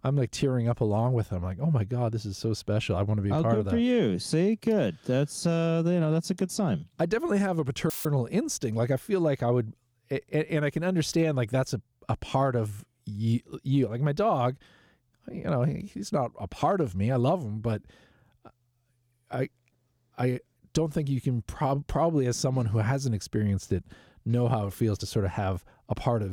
I'm like tearing up along with them. like oh my god, this is so special. I want to be a part go of that. for you. See, good. That's uh you know, that's a good sign. I definitely have a paternal instinct like I feel like I would and, and I can understand like that's a a part of you, you like my dog, you know he, he's not a part of me. I love him, but I, I don't think you can prob- probably, as someone who hasn't experienced it, know how it feels to sort of have a part